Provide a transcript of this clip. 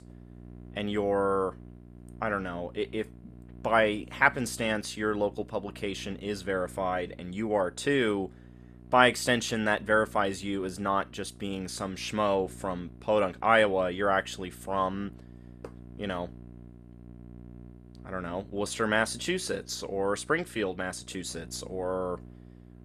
and you're, I don't know, if by happenstance your local publication is verified and you are too, by extension, that verifies you as not just being some schmo from Podunk, Iowa. You're actually from, you know, I don't know, Worcester, Massachusetts or Springfield, Massachusetts or.